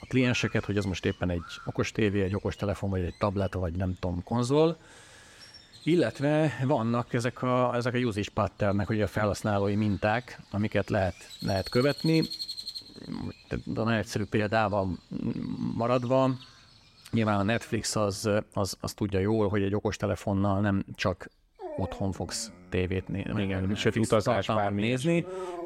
a, klienseket, hogy ez most éppen egy okos tévé, egy okos telefon, vagy egy tablet, vagy nem tudom, konzol. Illetve vannak ezek a, ezek a usage pattern hogy a felhasználói minták, amiket lehet, lehet követni. De nagyon egyszerű példával maradva, nyilván a Netflix az, az, az tudja jól, hogy egy okos telefonnal nem csak otthon fogsz tévét né- nézni, sőt, utazás nézni,